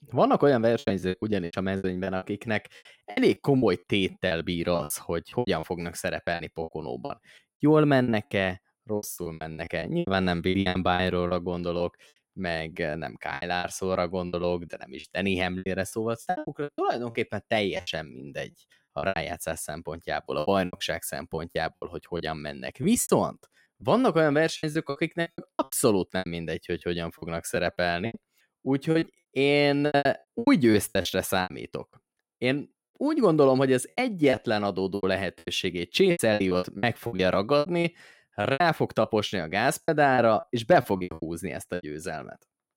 Vannak olyan versenyzők ugyanis a mezőnyben, akiknek elég komoly téttel bír az, hogy hogyan fognak szerepelni pokonóban. Jól mennek-e, rosszul mennek-e? Nyilván nem William Byronra gondolok, meg nem Kylár gondolok, de nem is Dani Hamlére szóval számukra. Tulajdonképpen teljesen mindegy a rájátszás szempontjából, a bajnokság szempontjából, hogy hogyan mennek. Viszont vannak olyan versenyzők, akiknek meg abszolút nem mindegy, hogy hogyan fognak szerepelni. Úgyhogy én úgy győztesre számítok. Én úgy gondolom, hogy az egyetlen adódó lehetőségét Chase Elliot meg fogja ragadni, rá fog taposni a gázpedára, és be fogja húzni ezt a győzelmet.